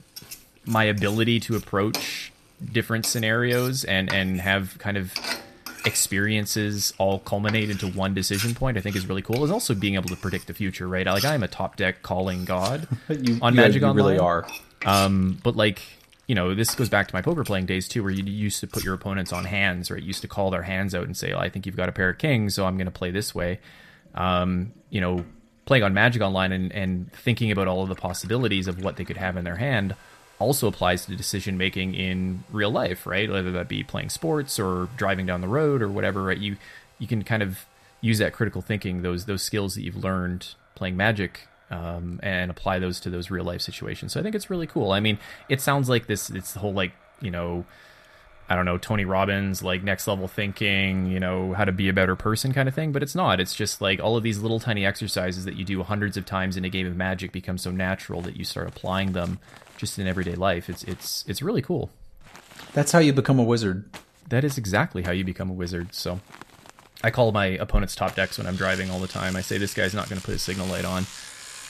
my ability to approach different scenarios and and have kind of experiences all culminate into one decision point. I think is really cool. Is also being able to predict the future, right? Like I am a top deck calling god you, on you, Magic Online. You really are. Um, but like you know this goes back to my poker playing days too where you used to put your opponents on hands right you used to call their hands out and say well, i think you've got a pair of kings so i'm going to play this way um, you know playing on magic online and, and thinking about all of the possibilities of what they could have in their hand also applies to decision making in real life right whether that be playing sports or driving down the road or whatever right you you can kind of use that critical thinking those those skills that you've learned playing magic um, and apply those to those real life situations. So I think it's really cool. I mean, it sounds like this—it's the whole like you know, I don't know, Tony Robbins like next level thinking, you know, how to be a better person kind of thing. But it's not. It's just like all of these little tiny exercises that you do hundreds of times in a game of magic become so natural that you start applying them just in everyday life. It's it's it's really cool. That's how you become a wizard. That is exactly how you become a wizard. So I call my opponent's top decks when I'm driving all the time. I say this guy's not going to put a signal light on.